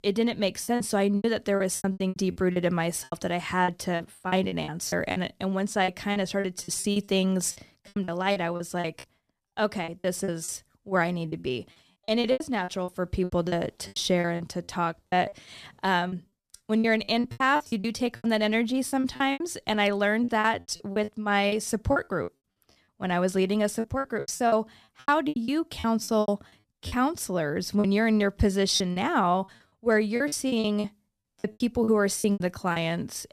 it didn't make sense so i knew that there was something deep rooted in myself that i had to find an answer and and once i kind of started to see things come to light i was like okay this is where i need to be and it is natural for people to to share and to talk but um, when you're an empath you do take on that energy sometimes and i learned that with my support group when I was leading a support group. So how do you counsel counselors when you're in your position now where you're seeing the people who are seeing the clients